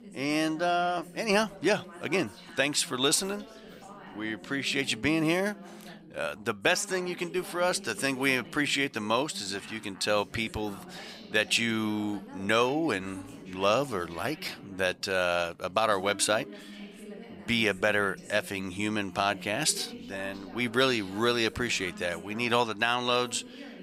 And uh, anyhow, yeah, again, thanks for listening. We appreciate you being here. Uh, the best thing you can do for us, the thing we appreciate the most, is if you can tell people that you know and love or like that uh, about our website, "Be a Better Effing Human" podcast. Then we really, really appreciate that. We need all the downloads. Uh,